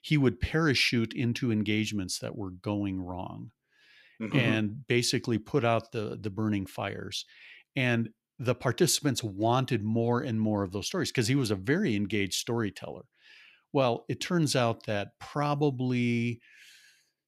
he would parachute into engagements that were going wrong, mm-hmm. and basically put out the the burning fires. And the participants wanted more and more of those stories because he was a very engaged storyteller. Well, it turns out that probably.